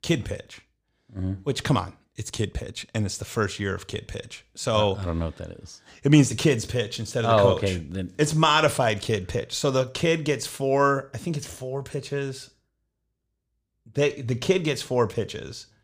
kid pitch, mm-hmm. which, come on, it's kid pitch. And it's the first year of kid pitch. So I don't know what that is. It means the kid's pitch instead of the oh, coach. Okay. Then- it's modified kid pitch. So the kid gets four, I think it's four pitches. They, the kid gets four pitches